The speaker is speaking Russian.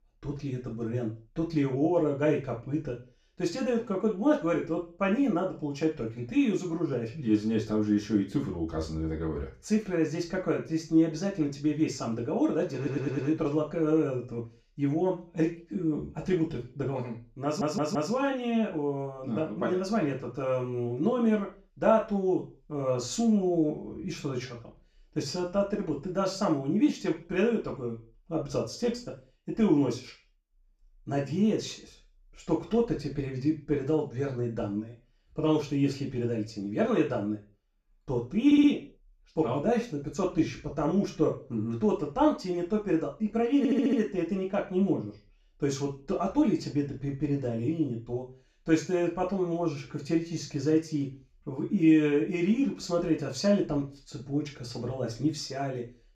А тот ли это бренд, тот ли о рога и копыта? То есть тебе дают какой-то бумаж, говорит: вот по ней надо получать токен, ты ее загружаешь. Извиняюсь, там же еще и цифры указаны в договоре. Цифры здесь какой-то. Здесь не обязательно тебе весь сам договор, да, где mm-hmm. дают его атрибуты. Договора. Mm-hmm. Название, о, yeah, да, ну, не название это, это номер, дату, сумму и что-то еще что там. То есть это атрибут. Ты даже самого не видишь, тебе придают такой обязательство текста, и ты его вносишь. Надеясь что кто-то тебе передал верные данные. Потому что если передали тебе неверные данные, то ты что продаешь на 500 тысяч, потому что mm-hmm. кто-то там тебе не то передал. И проверить ты это никак не можешь. То есть вот а то ли тебе передали или не то. То есть ты потом можешь как, теоретически зайти в Ирир и-, и-, и посмотреть, а вся ли там цепочка собралась, не вся ли.